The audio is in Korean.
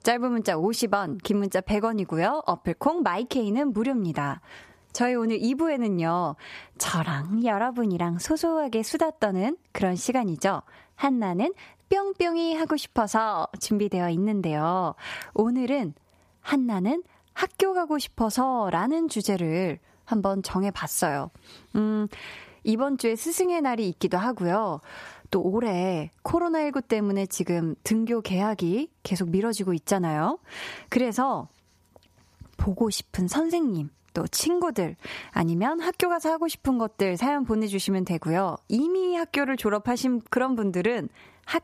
짧은 문자 50원, 긴 문자 100원이고요. 어플콩 마이케이는 무료입니다. 저희 오늘 2부에는요 저랑 여러분이랑 소소하게 수다 떠는 그런 시간이죠. 한나는 뿅뿅이 하고 싶어서 준비되어 있는데요. 오늘은 한나는 학교 가고 싶어서 라는 주제를 한번 정해봤어요. 음, 이번 주에 스승의 날이 있기도 하고요. 또 올해 코로나19 때문에 지금 등교 계약이 계속 미뤄지고 있잖아요. 그래서 보고 싶은 선생님, 또 친구들 아니면 학교 가서 하고 싶은 것들 사연 보내주시면 되고요. 이미 학교를 졸업하신 그런 분들은